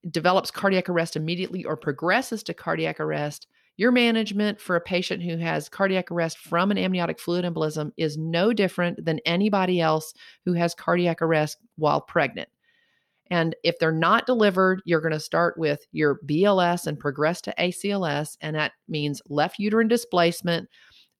develops cardiac arrest immediately or progresses to cardiac arrest, your management for a patient who has cardiac arrest from an amniotic fluid embolism is no different than anybody else who has cardiac arrest while pregnant. And if they're not delivered, you're going to start with your BLS and progress to ACLS, and that means left uterine displacement.